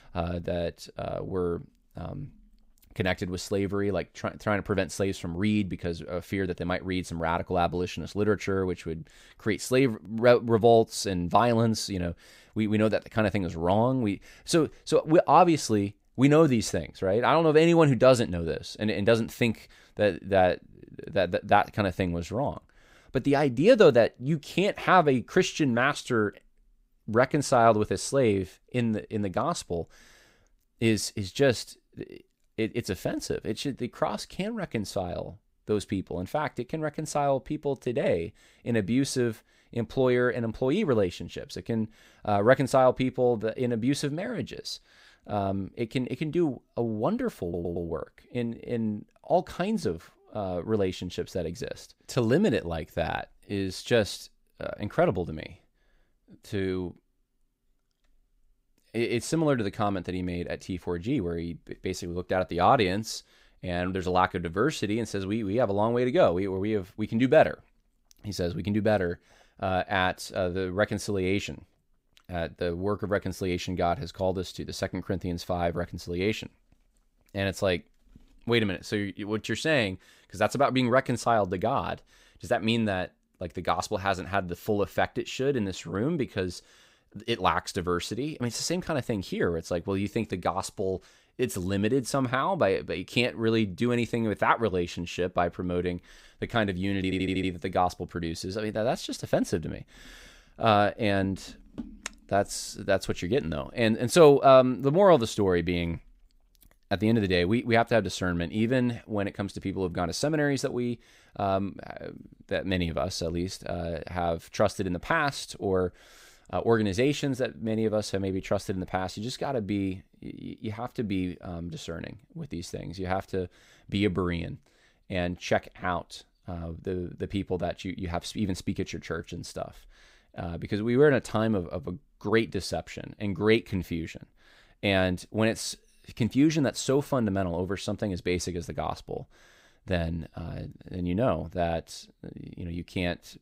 uh, that uh, were. Um, connected with slavery, like try, trying to prevent slaves from read because of fear that they might read some radical abolitionist literature, which would create slave revolts and violence. You know, we, we know that the kind of thing is wrong. We, so, so we obviously, we know these things, right? I don't know of anyone who doesn't know this and, and doesn't think that, that, that, that, that kind of thing was wrong. But the idea though, that you can't have a Christian master reconciled with a slave in the, in the gospel is, is just... It's offensive. It should, the cross can reconcile those people. In fact, it can reconcile people today in abusive employer and employee relationships. It can uh, reconcile people in abusive marriages. Um, it can it can do a wonderful work in in all kinds of uh, relationships that exist. To limit it like that is just uh, incredible to me. To it's similar to the comment that he made at T4G, where he basically looked out at the audience and there's a lack of diversity, and says we, we have a long way to go. We we have we can do better. He says we can do better uh, at uh, the reconciliation, at the work of reconciliation God has called us to the Second Corinthians five reconciliation. And it's like, wait a minute. So what you're saying, because that's about being reconciled to God. Does that mean that like the gospel hasn't had the full effect it should in this room? Because it lacks diversity i mean it's the same kind of thing here it's like well you think the gospel it's limited somehow by, but you can't really do anything with that relationship by promoting the kind of unity that the gospel produces i mean that, that's just offensive to me uh, and that's that's what you're getting though and and so um, the moral of the story being at the end of the day we, we have to have discernment even when it comes to people who've gone to seminaries that we um, that many of us at least uh, have trusted in the past or uh, organizations that many of us have maybe trusted in the past you just got to be you, you have to be um, discerning with these things you have to be a berean and check out uh, the the people that you you have sp- even speak at your church and stuff uh, because we were in a time of, of a great deception and great confusion and when it's confusion that's so fundamental over something as basic as the gospel then uh, then you know that you know you can't